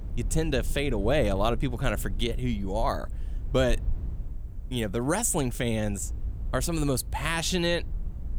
you tend to fade away. A lot of people kind of forget who you are, but you know, the wrestling fans are some of the most passionate